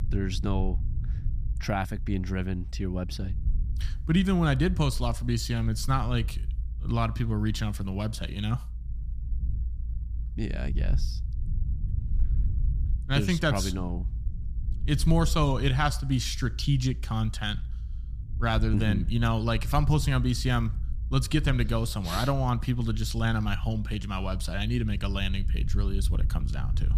there's no traffic being driven to your website. But even when I did post a lot for BCM, it's not like a lot of people are reaching out from the website, you know? Yeah, I guess. And I think that's probably no. It's more so it has to be strategic content rather than, mm-hmm. you know, like if I'm posting on BCM, let's get them to go somewhere. I don't want people to just land on my homepage of my website. I need to make a landing page really is what it comes down to.